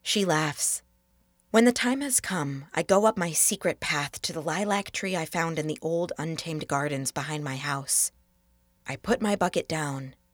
She laughs. When the time has come, I go up my secret path to the lilac tree I found in the old untamed gardens behind my house. I put my bucket down